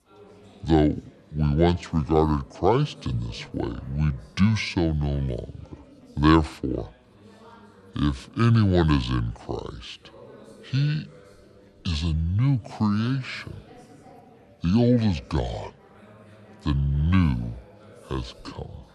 Though we once regarded Christ in this way, we do so no longer. Therefore, if anyone is in Christ, he is a new creation. The old is gone, the new has come.